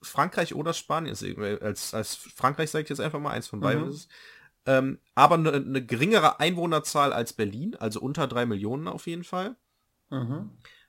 Frankreich oder Spanien als als Frankreich sage ich jetzt einfach mal eins von beiden mhm. ist es. Ähm, aber eine, eine geringere Einwohnerzahl als Berlin also unter drei Millionen auf jeden Fall mhm.